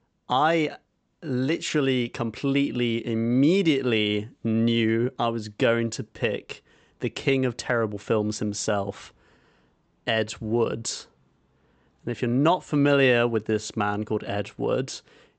I. Literally, completely, immediately knew I was going to pick the king of terrible films himself, Ed Wood. And if you're not familiar with this man called Ed Wood,